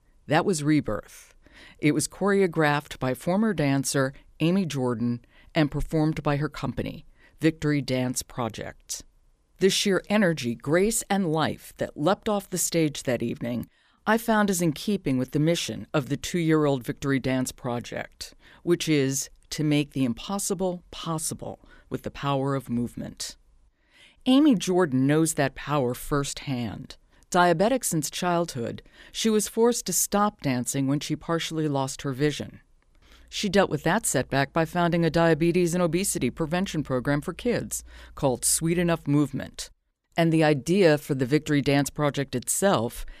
That was Rebirth. It was choreographed by former dancer Amy Jordan and performed by her company, Victory Dance Project. The sheer energy, grace, and life that leapt off the stage that evening, I found is in keeping with the mission of the two year old Victory Dance Project, which is to make the impossible possible with the power of movement. Amy Jordan knows that power firsthand. Diabetic since childhood, she was forced to stop dancing when she partially lost her vision. She dealt with that setback by founding a diabetes and obesity prevention program for kids called Sweet Enough Movement. And the idea for the Victory Dance Project itself